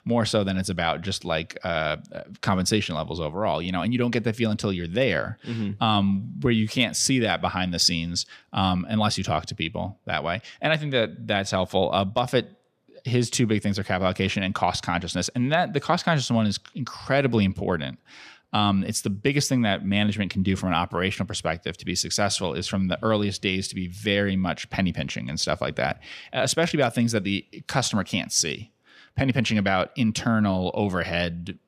more so than it's about just like uh, compensation levels overall, you know. And you don't get that feel until you're there, mm-hmm. um, where you can't see that behind the scenes um, unless you talk to people that way and i think that that's helpful uh, buffett his two big things are capital allocation and cost consciousness and that the cost consciousness one is incredibly important um, it's the biggest thing that management can do from an operational perspective to be successful is from the earliest days to be very much penny pinching and stuff like that uh, especially about things that the customer can't see penny pinching about internal overhead